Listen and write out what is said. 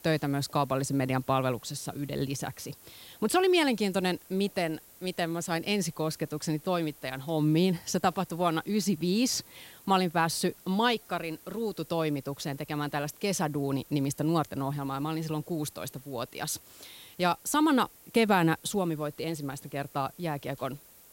töitä myös kaupallisen median palveluksessa yhden lisäksi. Mutta se oli mielenkiintoinen, miten, miten mä sain ensikosketukseni toimittajan hommiin. Se tapahtui vuonna 1995. Mä olin päässyt Maikkarin ruututoimitukseen tekemään tällaista kesäduuni nimistä nuorten ohjelmaa. Mä olin silloin 16-vuotias. Ja samana keväänä Suomi voitti ensimmäistä kertaa jääkiekon